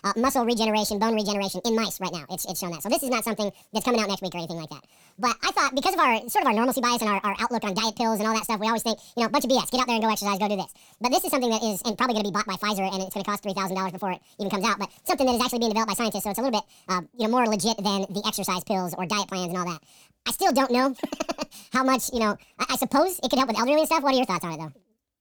Uh, muscle regeneration bone regeneration in mice right now it's it's shown that so this is not something that's coming out next week or anything like that but i thought because of our sort of our normalcy bias and our our outlook on diet pills and all that stuff we always think you know bunch of bs get out there and go exercise go do this but this is something that is and probably going to be bought by Pfizer and it's gonna cost three thousand dollars before it even comes out. But something that is actually being developed by scientists so it's a little bit uh, you know more legit than the exercise pills or diet plans and all that. I still don't know how much you know I, I suppose it could help with elderly and stuff. What are your thoughts on it though?